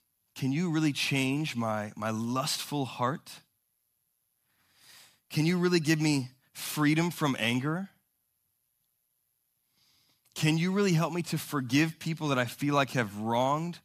can you really change my, my lustful heart? Can you really give me freedom from anger? Can you really help me to forgive people that I feel like have wronged?